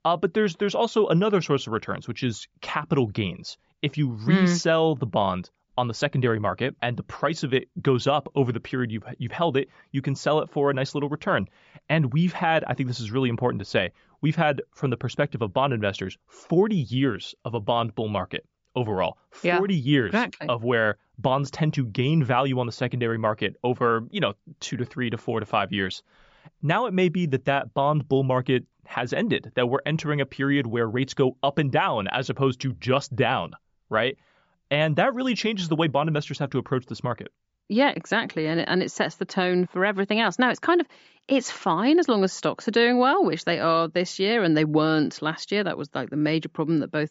Uh, but there's there's also another source of returns which is capital gains if you resell mm. the bond on the secondary market and the price of it goes up over the period you've you've held it you can sell it for a nice little return and we've had i think this is really important to say we've had from the perspective of bond investors 40 years of a bond bull market overall 40 yeah. years exactly. of where bonds tend to gain value on the secondary market over you know 2 to 3 to 4 to 5 years now it may be that that bond bull market has ended that we're entering a period where rates go up and down as opposed to just down right and that really changes the way bond investors have to approach this market yeah exactly and it, and it sets the tone for everything else now it's kind of it's fine as long as stocks are doing well which they are this year and they weren't last year that was like the major problem that